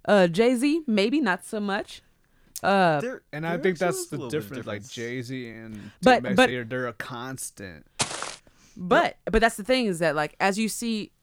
Uh, Jay Z, maybe, not so much. Uh, there, and there i think that's the difference. difference like jay-z and DMS, but but they're, they're a constant but yep. but that's the thing is that like as you see